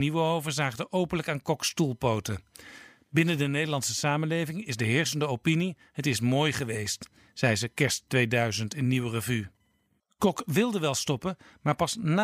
zaagde openlijk aan Kok stoelpoten. Binnen de Nederlandse samenleving is de heersende opinie: het is mooi geweest, zei ze kerst 2000 in Nieuwe Revue. Kok wilde wel stoppen, maar pas